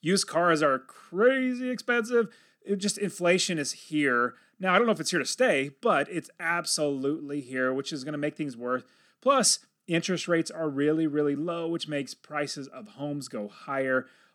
used cars are crazy expensive it just inflation is here now i don't know if it's here to stay but it's absolutely here which is going to make things worse plus interest rates are really really low which makes prices of homes go higher